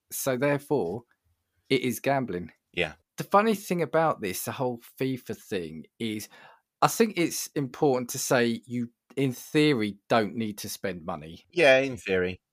So therefore, it is gambling. Yeah. The funny thing about this, the whole FIFA thing, is I think it's important to say you, in theory, don't need to spend money. Yeah, in theory.